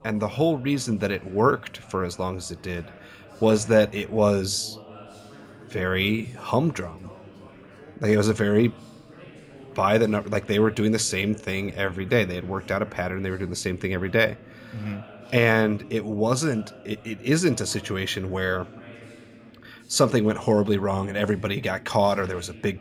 And the whole reason that it worked for as long as it did was that it was very humdrum. Like it was a very by the number, like they were doing the same thing every day. They had worked out a pattern, they were doing the same thing every day. Mm-hmm. And it wasn't, it, it isn't a situation where. Something went horribly wrong, and everybody got caught or there was a big